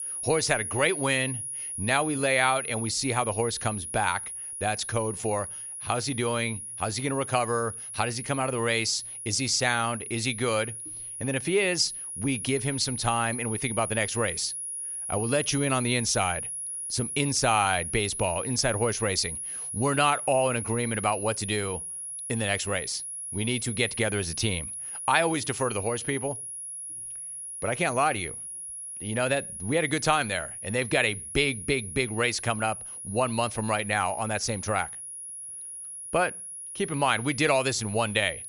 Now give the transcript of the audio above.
Horse had a great win. Now we lay out and we see how the horse comes back. That's code for. How's he doing? How's he going to recover? How does he come out of the race? Is he sound? Is he good? And then, if he is, we give him some time and we think about the next race. I will let you in on the inside, some inside baseball, inside horse racing. We're not all in agreement about what to do in the next race. We need to get together as a team. I always defer to the horse people, but I can't lie to you. You know that we had a good time there, and they've got a big, big, big race coming up one month from right now on that same track but keep in mind we did all this in one day